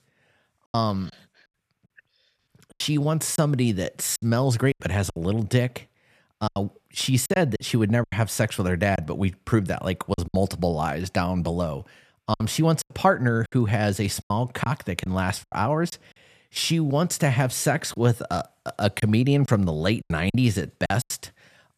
Um, she wants somebody that smells great but has a little dick. Uh, she said that she would never have sex with her dad, but we proved that, like, was multiple lies down below. Um, she wants a partner who has a small cock that can last for hours. She wants to have sex with a, a comedian from the late 90s at best.